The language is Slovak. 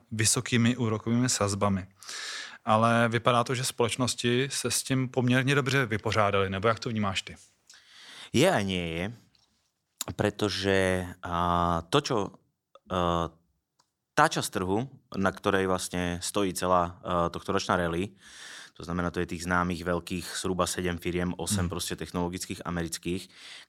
vysokými úrokovými sazbami. Ale vypadá to, že spoločnosti se s tím poměrně dobře vypořádali, nebo jak to vnímáš ty? Je ani, pretože, a nie pretože to, čo a tá časť trhu, na ktorej vlastne stojí celá uh, tohto ročná rally, to znamená, to je tých známych veľkých zhruba 7 firiem, 8 mm. proste technologických amerických,